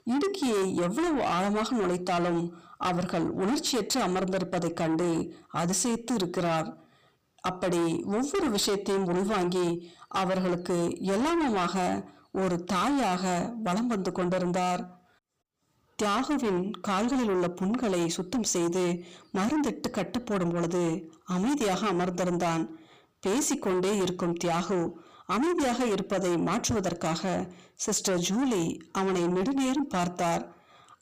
இடுக்கியை எவ்வளவு ஆழமாக நுழைத்தாலும் அவர்கள் உணர்ச்சியற்று அமர்ந்திருப்பதைக் கண்டு அதிசயத்து இருக்கிறார் அப்படி ஒவ்வொரு விஷயத்தையும் உள்வாங்கி அவர்களுக்கு எல்லாமாக ஒரு தாயாக வளம் வந்து கொண்டிருந்தார் தியாகுவின் கால்களில் உள்ள புண்களை சுத்தம் செய்து மருந்திட்டு கட்டுப்போடும் பொழுது அமைதியாக அமர்ந்திருந்தான் பேசிக்கொண்டே இருக்கும் தியாகு அமைதியாக இருப்பதை மாற்றுவதற்காக சிஸ்டர் ஜூலி அவனை நெடுநேரம் பார்த்தார்